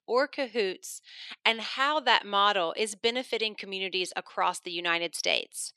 or cahoots and how that model is benefiting communities across the united states